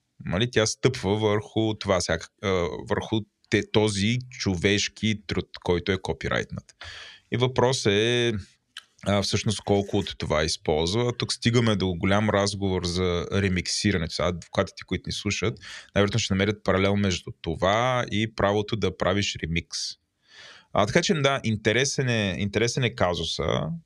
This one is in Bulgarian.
тя стъпва върху това, върху този човешки труд, който е копирайтнат. И въпросът е, Uh, всъщност колко от това използва. Тук стигаме до голям разговор за ремиксирането. Адвокатите, които ни слушат, най-вероятно ще намерят паралел между това и правото да правиш ремикс. Uh, така че да, интересен е, интересен е казуса.